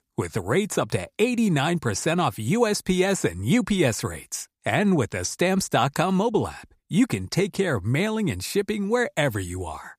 With rates up to 89% off USPS and UPS rates. And with the Stamps.com mobile app, you can take care of mailing and shipping wherever you are.